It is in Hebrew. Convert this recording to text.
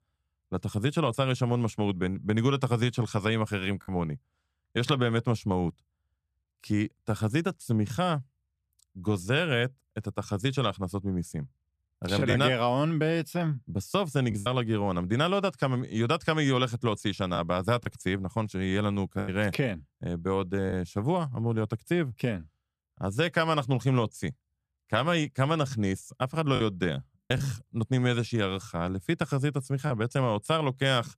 לתחזית של האוצר יש המון משמעות, בניגוד לתחזית של חזאים אחרים כמוני. יש לה באמת משמעות. כי תחזית הצמיחה... גוזרת את התחזית של ההכנסות ממיסים. של הגירעון בעצם? בסוף זה נגזר לגירעון. המדינה לא יודעת כמה, היא יודעת כמה היא הולכת להוציא שנה הבאה, זה התקציב, נכון? שיהיה לנו כנראה... כן. בעוד שבוע אמור להיות תקציב? כן. אז זה כמה אנחנו הולכים להוציא. כמה, כמה נכניס, אף אחד לא יודע. איך נותנים איזושהי הערכה לפי תחזית הצמיחה. בעצם האוצר לוקח